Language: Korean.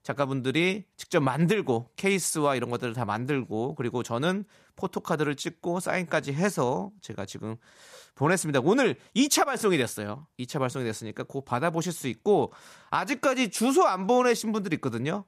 작가분들이 직접 만들고 케이스와 이런 것들을 다 만들고 그리고 저는 포토카드를 찍고 사인까지 해서 제가 지금 보냈습니다. 오늘 2차 발송이 됐어요. 2차 발송이 됐으니까 곧 받아보실 수 있고 아직까지 주소 안 보내신 분들 있거든요.